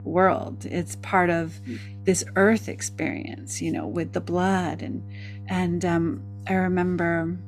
world it's part of this earth experience you know with the blood and and um i remember